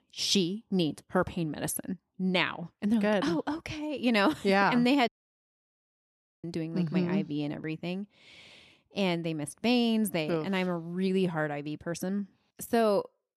she needs her pain medicine now and they're good like, oh okay you know yeah and they had in doing like mm-hmm. my iv and everything and they missed veins. They Oof. and I'm a really hard IV person. So